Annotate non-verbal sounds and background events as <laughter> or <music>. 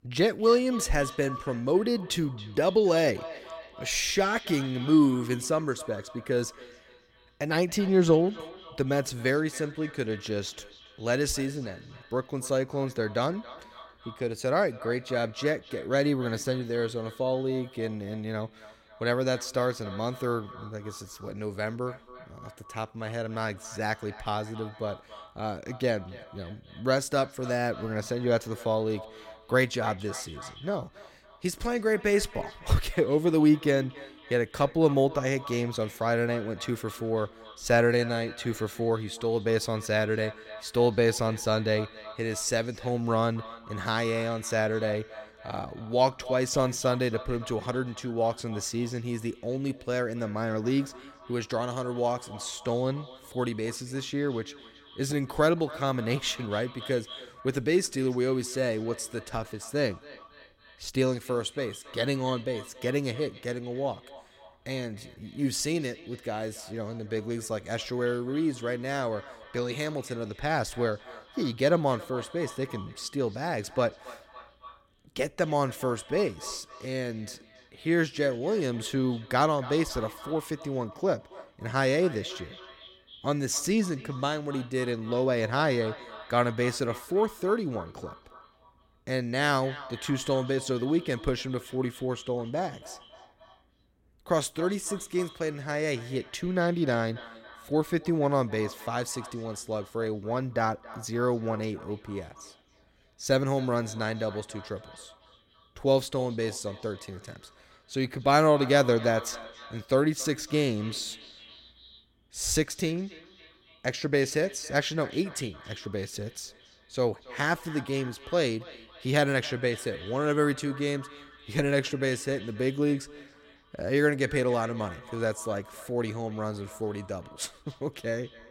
Jet Williams has been promoted to Double A. A shocking move in some respects because, at nineteen years old, the Mets very simply could have just let his season end. Brooklyn Cyclones, they're done. He could have said, "All right, great job, Jet. Get ready. We're going to send you to the Arizona Fall League." And and you know. Whatever that starts in a month, or I guess it's what November Uh, off the top of my head, I'm not exactly positive. But uh, again, you know, rest up for that. We're going to send you out to the fall league. Great job this season. No, he's playing great baseball. Okay, over the weekend, he had a couple of multi hit games on Friday night, went two for four, Saturday night, two for four. He stole a base on Saturday, he stole a base on Sunday, hit his seventh home run in high A on Saturday. Uh, walked twice on sunday to put him to 102 walks in the season he's the only player in the minor leagues who has drawn 100 walks and stolen 40 bases this year which is an incredible combination right because with a base stealer we always say what's the toughest thing stealing first base getting on base getting a hit getting a walk and you've seen it with guys you know in the big leagues like estuary ruiz right now or billy hamilton of the past where yeah you get them on first base they can steal bags but Get them on first base. And here's Jet Williams, who got on base at a 451 clip in high A this year. On this season, combined what he did in low A and high A, got on a base at a 431 clip. And now the two stolen bases over the weekend pushed him to 44 stolen bags. Across 36 games played in high A, he hit 299, 451 on base, 561 slug for a 1.018 OPS. Seven home runs, nine doubles, two triples. 12 stolen bases on 13 attempts. So you combine it all together. That's in 36 games, 16 extra base hits. Actually, no, 18 extra base hits. So half of the game is played, he had an extra base hit. One out of every two games, you get an extra base hit in the big leagues. Uh, you're gonna get paid a lot of money because that's like 40 home runs and 40 doubles. <laughs> okay.